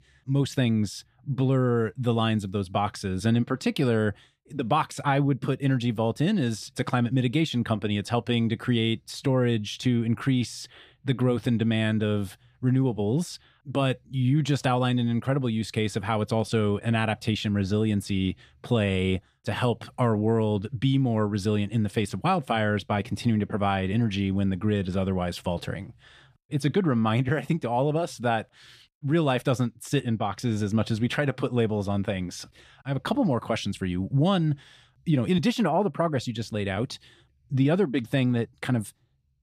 most things blur the lines of those boxes, and in particular. The box I would put Energy Vault in is it's a climate mitigation company. It's helping to create storage to increase the growth and demand of renewables. But you just outlined an incredible use case of how it's also an adaptation resiliency play to help our world be more resilient in the face of wildfires by continuing to provide energy when the grid is otherwise faltering. It's a good reminder, I think, to all of us that real life doesn't sit in boxes as much as we try to put labels on things. I have a couple more questions for you. One, you know, in addition to all the progress you just laid out, the other big thing that kind of